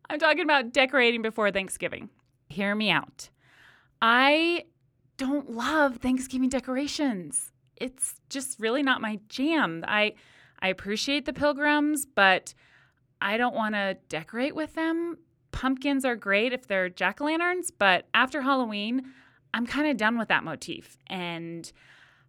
i'm talking about decorating before thanksgiving hear me out i don't love thanksgiving decorations it's just really not my jam i i appreciate the pilgrims but I don't want to decorate with them. Pumpkins are great if they're jack o' lanterns, but after Halloween, I'm kind of done with that motif. And